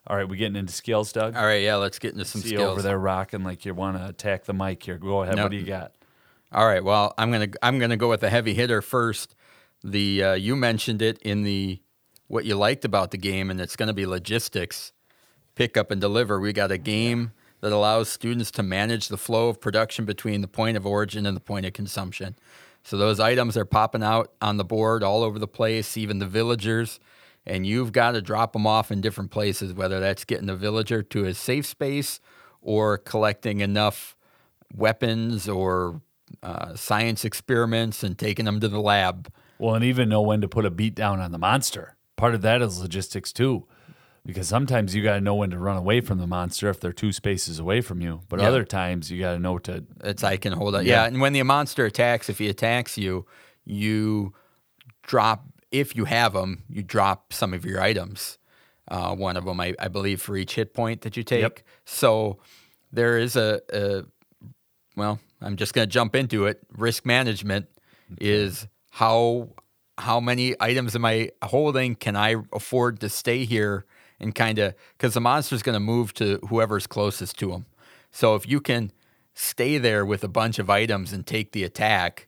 All right, we getting into skills, Doug? All right, yeah, let's get into let's some skills over there. Rocking like you want to attack the mic here. Go ahead, nope. what do you got? All right. Well, I'm gonna I'm gonna go with a heavy hitter first. The uh, you mentioned it in the what you liked about the game, and it's gonna be logistics, pick up and deliver. We got a game that allows students to manage the flow of production between the point of origin and the point of consumption. So those items are popping out on the board all over the place, even the villagers, and you've got to drop them off in different places. Whether that's getting a villager to a safe space or collecting enough weapons or uh, science experiments and taking them to the lab well and even know when to put a beat down on the monster part of that is logistics too because sometimes you gotta know when to run away from the monster if they're two spaces away from you but yep. other times you gotta know to it's i can hold on yeah. yeah and when the monster attacks if he attacks you you drop if you have them you drop some of your items uh, one of them I, I believe for each hit point that you take yep. so there is a, a well I'm just gonna jump into it. Risk management is how how many items am I holding? Can I afford to stay here and kind of because the monster's gonna move to whoever's closest to them? So if you can stay there with a bunch of items and take the attack,